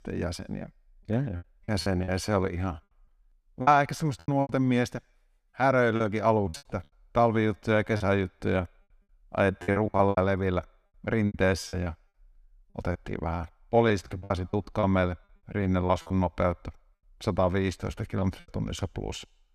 jäseniä. Ja, ja. Jäseniä, ja se oli ihan vähän ehkä semmoista nuorten miestä häröilyäkin aluksi, että talvijuttuja ja kesäjuttuja ajettiin rukalla ja levillä rinteessä ja otettiin vähän poliisit, pääsi tutkamaan meille laskun nopeutta 115 km tunnissa